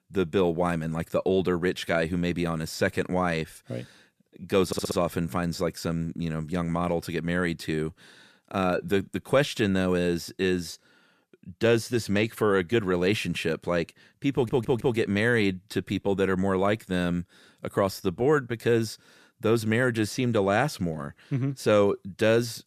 the bill wyman like the older rich guy who may be on his second wife right. goes off and finds like some you know young model to get married to uh, the the question though is is does this make for a good relationship like people get married to people that are more like them across the board because those marriages seem to last more mm-hmm. so does